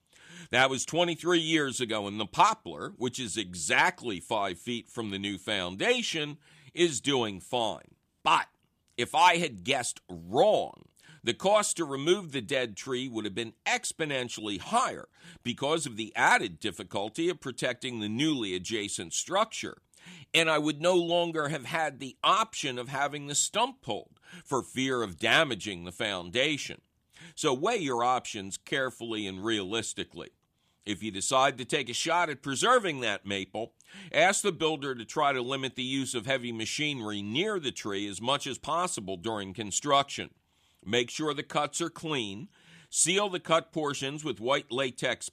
That was 23 years ago, and the poplar, which is exactly five feet from the new foundation, is doing fine. But if I had guessed wrong, the cost to remove the dead tree would have been exponentially higher because of the added difficulty of protecting the newly adjacent structure, and I would no longer have had the option of having the stump pulled for fear of damaging the foundation. So, weigh your options carefully and realistically. If you decide to take a shot at preserving that maple, ask the builder to try to limit the use of heavy machinery near the tree as much as possible during construction. Make sure the cuts are clean, seal the cut portions with white latex